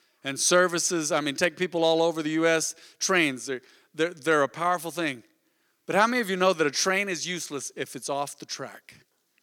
and services. I mean, take people all over the U.S. Trains, they're, they're, they're a powerful thing. But how many of you know that a train is useless if it's off the track?